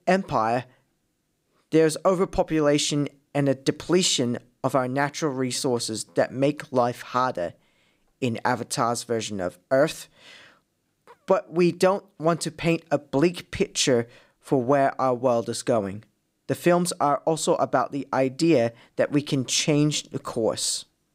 Empire there's overpopulation and a depletion of our natural resources that make life harder in Avatar's version of Earth. But we don't want to paint a bleak picture for where our world is going. The films are also about the idea that we can change the course.